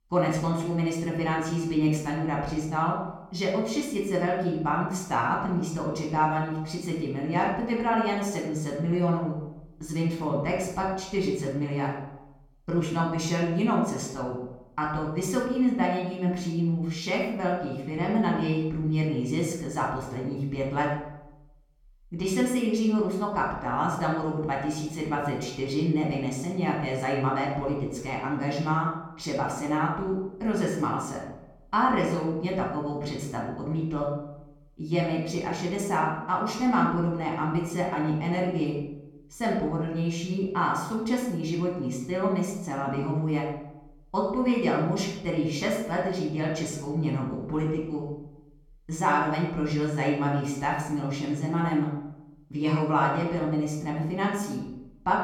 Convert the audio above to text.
Konec konců ministr financí Zbigněk Staňura přiznal, že od šestice velkých bank stát místo očekávaných 30 miliard vybral jen 700 milionů, z Windfall Tax pak 40 miliard. Rusnok by šel jinou cestou, a to vysokým zdaněním příjmů všech velkých firm nad jejich průměrný zisk za posledních pět let. Když jsem se Jiřího Rusno ptala, zda mu rok 2024 nevynese nějaké zajímavé politické angažmá, třeba v Senátu, rozesmál se a rezolutně takovou představu odmítl. Je mi 63 a už nemám podobné ambice ani energii, jsem pohodlnější a současný životní styl mi zcela vyhovuje. Odpověděl muž, který šest let řídil českou měnovou politiku. Zároveň prožil zajímavý vztah s Milošem Zemanem. V jeho vládě byl ministrem financí. Pak